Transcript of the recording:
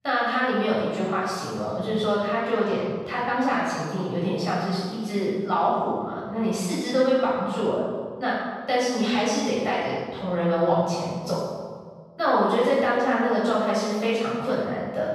那它里面有一句话形容，就是说它就有点，它当下的情境有点像是是一只老虎嘛。那你四肢都被绑住了，那但是你还是得带着同仁们往前走。那我觉得在当下那个状态是非常困难的